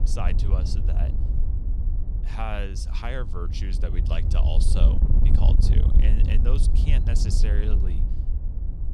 side to us of that has higher virtues that we'd like to also be called to and, and those can't necessarily